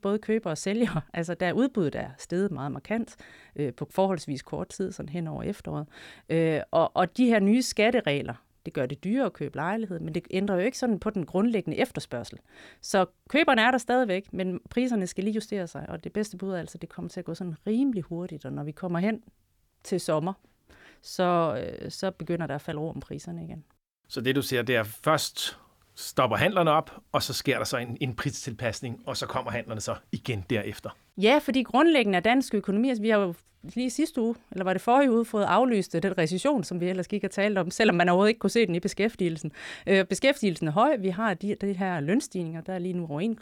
både køber og sælger. Altså der er udbuddet er stedet meget markant, øh, på forholdsvis kort tid, sådan hen over efteråret. Øh, og, og de her nye skatteregler, det gør det dyrere at købe lejlighed, men det ændrer jo ikke sådan på den grundlæggende efterspørgsel. Så køberne er der stadigvæk, men priserne skal lige justere sig, og det bedste bud er altså, at det kommer til at gå sådan rimelig hurtigt, og når vi kommer hen til sommer, så så begynder der at falde ro om priserne igen. Så det du siger, det er først Stopper handlerne op, og så sker der så en, en pristilpasning, og så kommer handlerne så igen derefter. Ja, fordi grundlæggende af dansk økonomi, vi har jo lige sidste uge, eller var det forrige uge, fået aflyst den recession, som vi ellers ikke har talt om, selvom man overhovedet ikke kunne se den i beskæftigelsen. Øh, beskæftigelsen er høj, vi har de, de her lønstigninger, der er lige nu